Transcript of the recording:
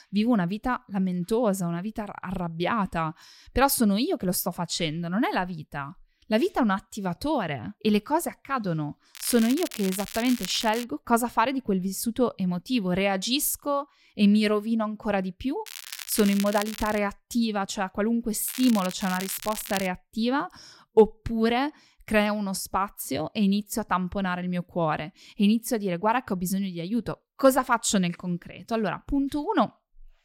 vivo una vita lamentosa, una vita arrabbiata. Però sono io che lo sto facendo, non è la vita. La vita è un attivatore e le cose accadono. Sono io che esattamente scelgo cosa fare di quel vissuto emotivo. Reagisco e mi rovino ancora di più? Sono in modalità reattiva, cioè a qualunque stimolo c'è cioè una risposta reattiva? Oppure creo uno spazio e inizio a tamponare il mio cuore e inizio a dire: Guarda che ho bisogno di aiuto. Cosa faccio nel concreto? Allora, punto uno.